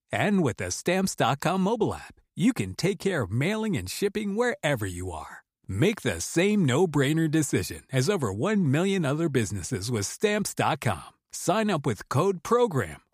and with the Stamps.com mobile app. You can take care of mailing and shipping wherever you are. Make the same no brainer decision as over 1 million other businesses with Stamps.com. Sign up with Code Program